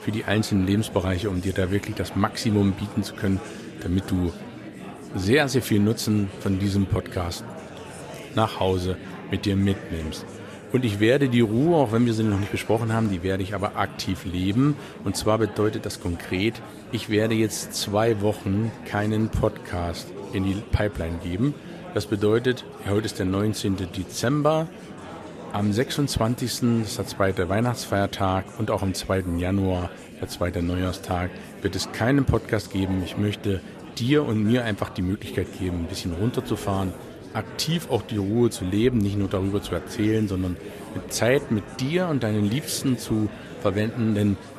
für die einzelnen Lebensbereiche, um dir da wirklich das Maximum bieten zu können, damit du sehr, sehr viel Nutzen von diesem Podcast nach Hause mit dir mitnimmst. Und ich werde die Ruhe, auch wenn wir sie noch nicht besprochen haben, die werde ich aber aktiv leben. Und zwar bedeutet das konkret, ich werde jetzt zwei Wochen keinen Podcast in die Pipeline geben. Das bedeutet, ja, heute ist der 19. Dezember, am 26. Das ist der zweite Weihnachtsfeiertag und auch am 2. Januar, der zweite Neujahrstag, wird es keinen Podcast geben. Ich möchte dir und mir einfach die Möglichkeit geben, ein bisschen runterzufahren, aktiv auch die Ruhe zu leben, nicht nur darüber zu erzählen, sondern mit Zeit mit dir und deinen Liebsten zu verwenden, denn